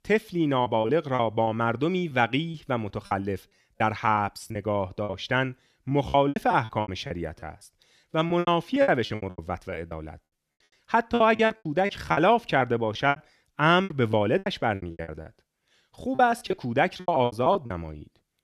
طفلی نابالغ را با مردمی وقیح و متخلف در حبس نگاه داشتن مخالف احکام شریعت است و منافی روش مروت و عدالت حتی اگر کودک خلاف کرده باشد امر به والدش برمیگردد خوب است که کودک را آزاد نمایید